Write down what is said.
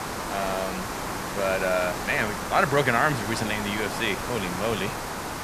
but, uh, man, a lot of broken arms recently in the UFC. Holy moly.